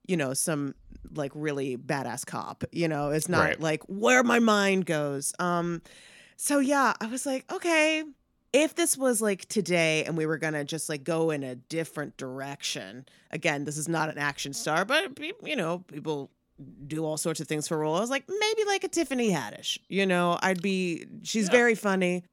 you know, some like really badass cop. You know, it's not right. like where my mind goes. Um, so, yeah, I was like, okay, if this was like today and we were gonna just like go in a different direction, again, this is not an action star, but you know, people, Do all sorts of things for role. I was like, maybe like a Tiffany Haddish. You know, I'd be. She's very funny. Yeah,